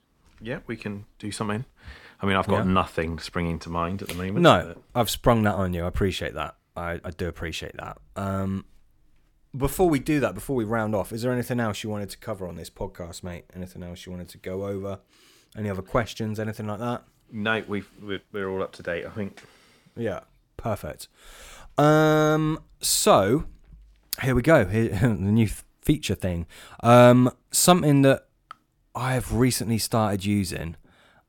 yeah, we can do something. I mean, I've got yeah. nothing springing to mind at the moment. No, but... I've sprung that on you. I appreciate that. I, I do appreciate that. Um, before we do that, before we round off, is there anything else you wanted to cover on this podcast, mate? Anything else you wanted to go over? Any other questions? Anything like that? No, we we're, we're all up to date, I think. Yeah, perfect. Um, so here we go. Here the new. Th- feature thing um something that I have recently started using